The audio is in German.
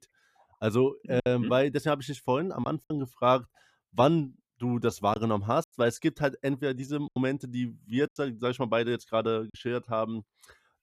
Also, mhm. äh, weil deswegen habe ich dich vorhin am Anfang gefragt, wann du das wahrgenommen hast, weil es gibt halt entweder diese Momente, die wir jetzt, sag ich mal, beide jetzt gerade geschildert haben,